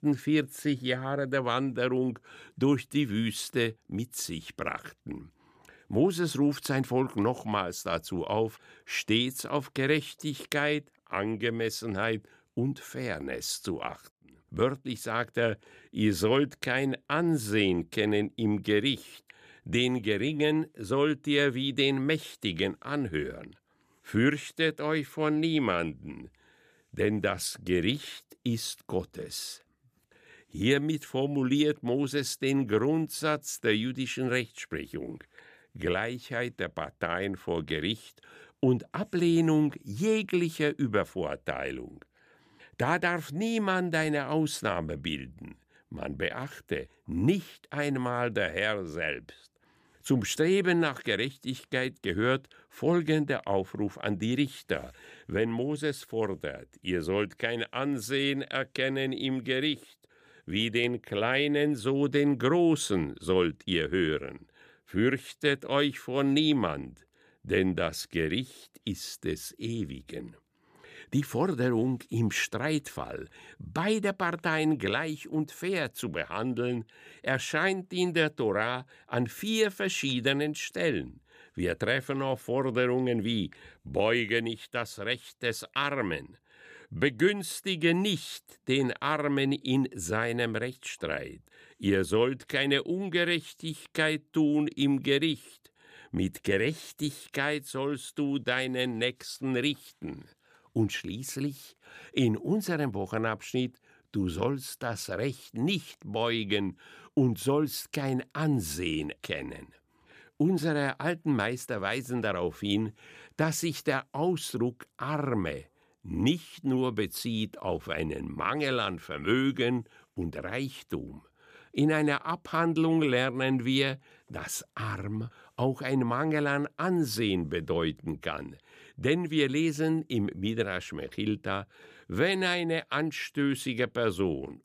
40 Jahre der Wanderung durch die Wüste mit sich brachten. Moses ruft sein Volk nochmals dazu auf, stets auf Gerechtigkeit, Angemessenheit und Fairness zu achten. Wörtlich sagt er, ihr sollt kein Ansehen kennen im Gericht, den Geringen sollt ihr wie den Mächtigen anhören. Fürchtet euch vor niemanden, denn das Gericht ist Gottes. Hiermit formuliert Moses den Grundsatz der jüdischen Rechtsprechung: Gleichheit der Parteien vor Gericht und Ablehnung jeglicher Übervorteilung. Da darf niemand eine Ausnahme bilden. Man beachte nicht einmal der Herr selbst. Zum Streben nach Gerechtigkeit gehört folgender Aufruf an die Richter: Wenn Moses fordert, ihr sollt kein Ansehen erkennen im Gericht, wie den Kleinen, so den Großen sollt ihr hören. Fürchtet euch vor niemand, denn das Gericht ist des Ewigen. Die Forderung, im Streitfall, beide Parteien gleich und fair zu behandeln, erscheint in der Tora an vier verschiedenen Stellen. Wir treffen auf Forderungen wie Beuge nicht das Recht des Armen, begünstige nicht den Armen in seinem Rechtsstreit, Ihr sollt keine Ungerechtigkeit tun im Gericht. Mit Gerechtigkeit sollst du deinen Nächsten richten. Und schließlich, in unserem Wochenabschnitt, du sollst das Recht nicht beugen und sollst kein Ansehen kennen. Unsere alten Meister weisen darauf hin, dass sich der Ausdruck arme nicht nur bezieht auf einen Mangel an Vermögen und Reichtum. In einer Abhandlung lernen wir, dass arm auch ein Mangel an Ansehen bedeuten kann. Denn wir lesen im Midrash Mechilta, wenn eine anstößige Person